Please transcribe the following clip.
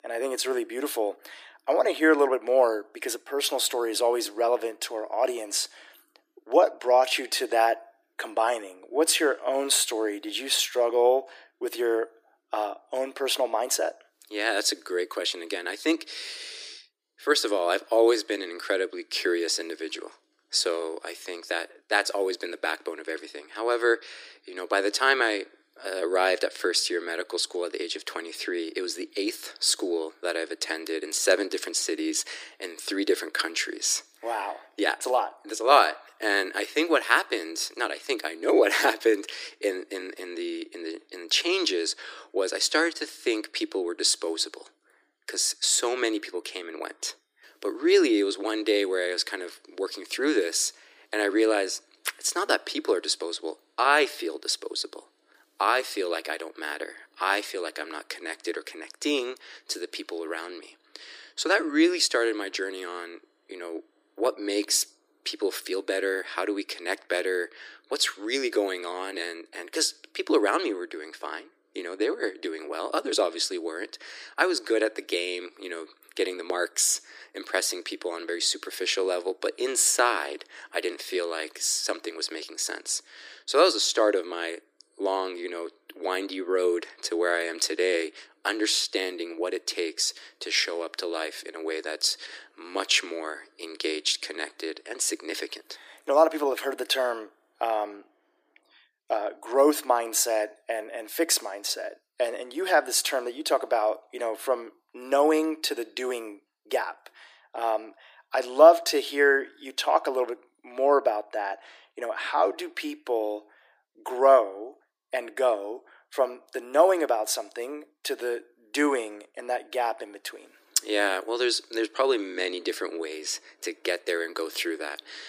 and I think it's really beautiful. I want to hear a little bit more because a personal story is always relevant to our audience. What brought you to that combining? What's your own story? Did you struggle with your uh, own personal mindset? Yeah, that's a great question again. I think first of all, I've always been an incredibly curious individual. So, I think that that's always been the backbone of everything. However, you know by the time i arrived at first year medical school at the age of 23 it was the eighth school that i've attended in seven different cities in three different countries wow yeah it's a lot it's a lot and i think what happened not i think i know what happened in, in, in the in the in the changes was i started to think people were disposable because so many people came and went but really it was one day where i was kind of working through this and i realized it's not that people are disposable I feel disposable. I feel like I don't matter. I feel like I'm not connected or connecting to the people around me. So that really started my journey on, you know, what makes people feel better? How do we connect better? What's really going on and and cuz people around me were doing fine, you know, they were doing well. Others obviously weren't. I was good at the game, you know, getting the marks, impressing people on a very superficial level, but inside I didn't feel like something was making sense. So that was the start of my long, you know, windy road to where I am today, understanding what it takes to show up to life in a way that's much more engaged, connected, and significant. You know, a lot of people have heard the term um uh growth mindset and and fixed mindset. And and you have this term that you talk about, you know, from knowing to the doing gap. Um, I'd love to hear you talk a little bit more about that. You know, how do people grow and go from the knowing about something to the doing and that gap in between? Yeah, well, there's, there's probably many different ways to get there and go through that.